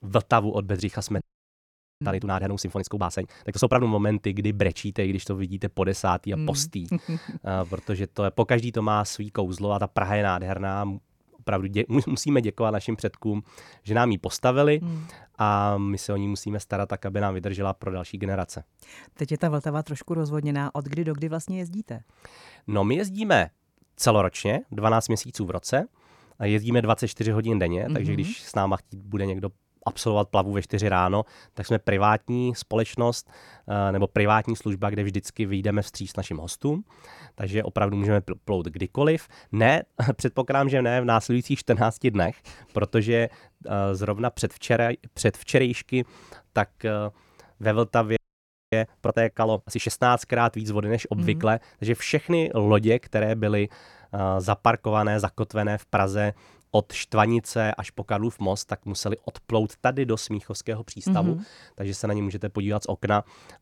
Vltavu od Bedřicha Smetany, mm-hmm. tu nádhernou symfonickou báseň. Tak to jsou opravdu momenty, kdy brečíte, i když to vidíte po desátý a postý, mm-hmm. uh, protože to je po každý to má svý kouzlo a ta Praha je nádherná. Musíme děkovat našim předkům, že nám ji postavili a my se o ní musíme starat tak, aby nám vydržela pro další generace. Teď je ta Vltava trošku rozvodněná. Od kdy do kdy vlastně jezdíte? No, my jezdíme celoročně, 12 měsíců v roce, a jezdíme 24 hodin denně, mm-hmm. takže když s náma chtít bude někdo absolvovat plavu ve 4 ráno, tak jsme privátní společnost nebo privátní služba, kde vždycky vyjdeme s naším hostům, takže opravdu můžeme plout kdykoliv. Ne, předpokládám, že ne, v následujících 14 dnech, protože zrovna před včerejky tak ve Vltavě protékalo asi 16 krát víc vody než obvykle. Mm-hmm. Takže všechny lodě, které byly zaparkované, zakotvené v Praze od Štvanice až po Karlův most, tak museli odplout tady do Smíchovského přístavu. Mm-hmm. Takže se na ně můžete podívat z okna